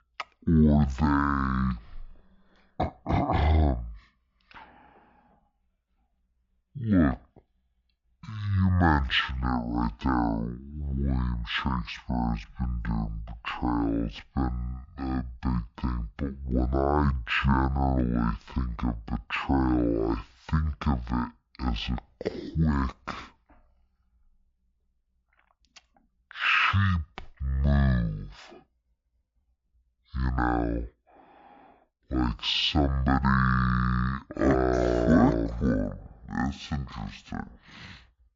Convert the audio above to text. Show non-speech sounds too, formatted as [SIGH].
or they [CLEARS THROAT] look, you mentioned it right there. William Shakespeare has been doing betrayal. It's been a big thing, but when I generally think of betrayal, I think of it as a quick, cheap move you know like somebody a um, quick one that's interesting